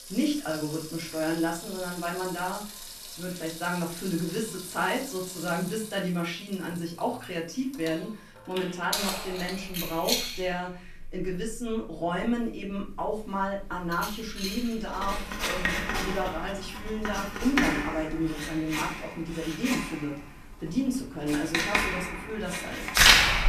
nicht algorithmisch steuern lassen, sondern weil man da Sie würden vielleicht sagen, noch für eine gewisse Zeit, sozusagen, bis dann die Maschinen an sich auch kreativ werden, momentan noch den Menschen braucht, der in gewissen Räumen eben auch mal anarchisch leben darf, äh, liberal sich fühlen darf, um dann aber eben sozusagen den Markt auch mit dieser Ideenfülle bedienen zu können. Also ich habe so das Gefühl, dass da